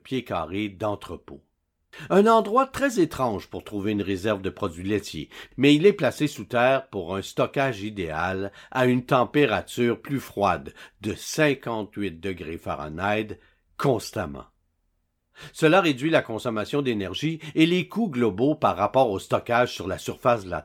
pieds carrés d'entrepôts. Un endroit très étrange pour trouver une réserve de produits laitiers, mais il est placé sous terre pour un stockage idéal à une température plus froide de 58 degrés Fahrenheit constamment. Cela réduit la consommation d'énergie et les coûts globaux par rapport au stockage sur la surface de la